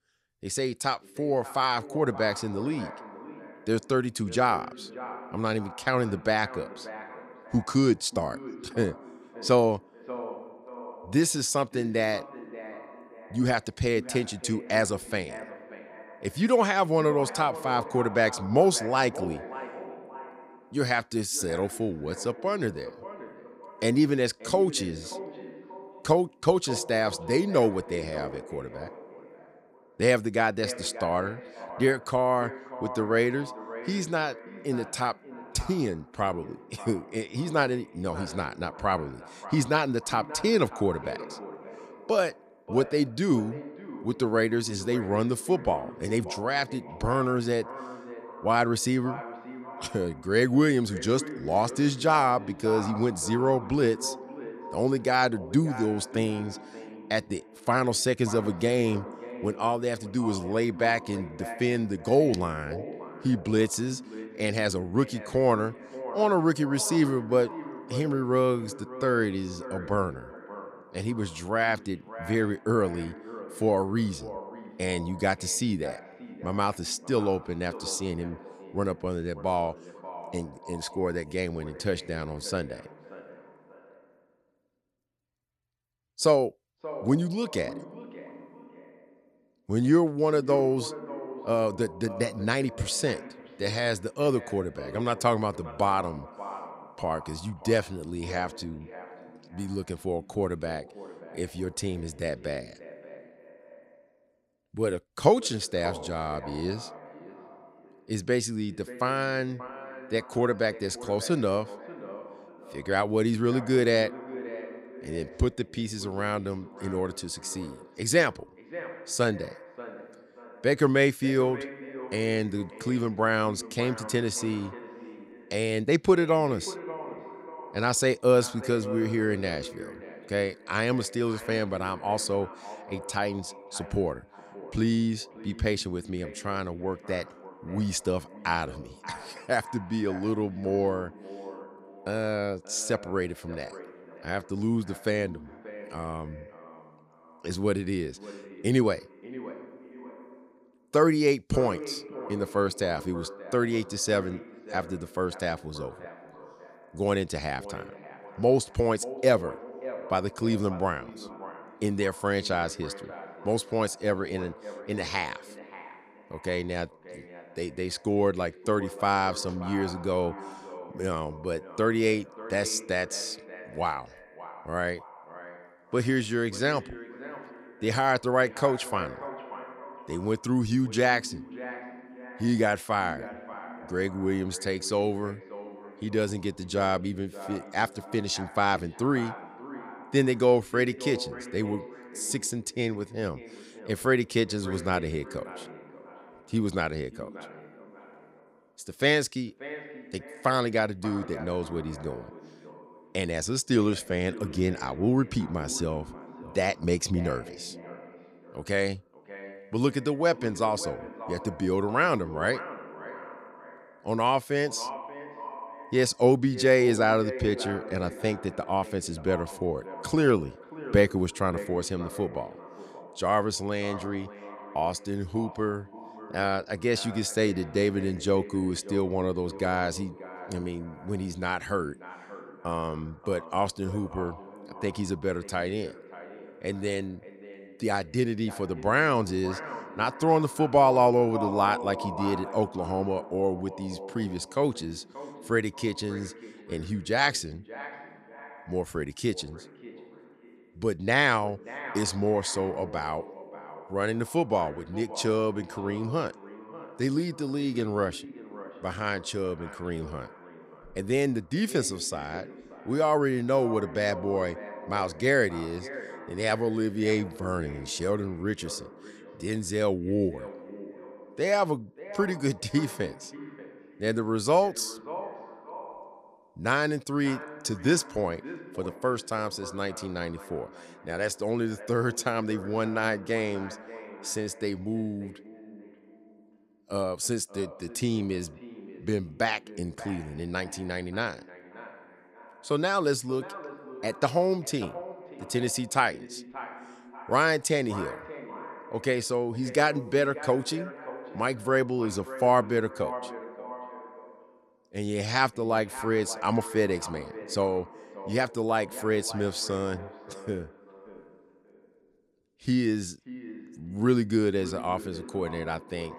They say top 4 or 5 quarterbacks in the league. There's 32 jobs. I'm not even counting the backups who could start. so this is something that you have to pay attention to as a fan. If you don't have one of those top 5 quarterbacks, most likely you'll have to settle for what's up under there. And even as coaches Co- coaching staffs, they know what they have at quarterback. They have the guy that's the starter. Derek Carr with the Raiders, he's not in the top 10, probably. he's not in, no, he's not, not probably. He's not in the top 10 of quarterbacks. But what they do with the Raiders is they run the football and they've drafted burners at wide receiver Greg Williams, who just lost his job because he went zero blitz. The only guy to do those things at the final seconds of a game when all they have to do is lay back and defend the goal line, he blitzes and has a rookie corner on a rookie receiver. But Henry Ruggs, the third, is a burner. And he was drafted very early for a reason. And you got to see that. My mouth is still open after seeing him run up under that ball and, and score that game winning touchdown on Sunday. So, when you look at it, when you're one of those, uh the, the, that 90% that has the other quarterback, I'm not talking about the bottom part because you definitely have to be looking for a quarterback if your team is that bad. But a coaching staff's job is, is basically to find that quarterback that's close enough, figure out what he's really good at. And then put the pieces around them in order to succeed. Example: Sunday, Baker Mayfield and the Cleveland Browns came to Tennessee, and they put it on us. And I say us because we're here in Nashville. Okay, I am a Steelers fan, but I'm also a Titans supporter. Please be patient with me. I'm trying to work that we stuff out of me. I have to be a little more uh, separated from that. I have to lose the fandom, um, is what it is. Anyway, thirty-eight points in the first half. It was thirty-eight to seven after the first half was over, going into halftime. Most points ever by the Cleveland Browns in their franchise history. Most points ever in an, in a half. Okay, now they they scored like thirty-five some years ago, you know, but thirty-eight. That's that's. Wow, All right. But here's your example: They hired the right coach. Finally, they went through Hugh Jackson. He got fired. Greg Williams takes over. He doesn't get the job even after finishing five and three. Then they go Freddie Kitchens. They were six and ten with him, and Freddie Kitchens was not a head coach. He was not a head coach. Stefanski. They finally got a dude that knows what he's doing. And as a Steelers fan, again, I will repeat myself that makes me nervous. Okay. But look at the weapons also. You have to build around them, right? On offense, yes, OBJ is out of the picture. And I think that the offense is better for it. Clearly, Baker was trying to force him to football. Jarvis Landry, Austin Hooper. Uh, I guess you could say that David Njoku is still one of those guys. He, I mean, when he's not hurt. Um, but austin hooper, i think he's a better tight end. and then the identity for the browns is not throwing the football all over the lot like he did in oklahoma or with these previous coaches, freddie kitchens and hugh jackson, more freddie kitchens. but now it's more so about running the football with nick chubb and kareem hunt. they lead the league in rushing behind chubb and kareem hunt. and then the defensive side we already know what a bad boy miles garrett is. And they have olivier vernon sheldon richardson, denzel ward. they have a pretty good defense. and the results, 9-3 and three to this point for the first time since 1994. now, that's the only the third time they've won nine games since they moved, uh, since the, the team has been back in cleveland in 1999. So now let's look at the home team, the Tennessee Titans. Ryan Tannehill. Okay, so he's gotten better coaching. Mike Vrabel is a far better coach. And you have to like Fred's, I'm a FedEx man. So you have to like Fred Smith's son. he is really good as an offensive coordinator, I think,